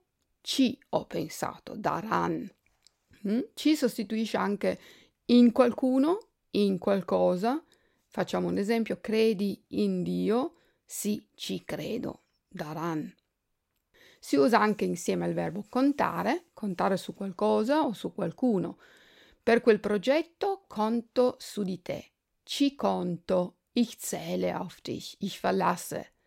ci ho pensato daran ci sostituisce anche in qualcuno, in qualcosa. Facciamo un esempio. Credi in Dio? Sì, ci credo. Daran. Si usa anche insieme al verbo contare. Contare su qualcosa o su qualcuno. Per quel progetto conto su di te. Ci conto. Ich zähle auf dich. Ich verlasse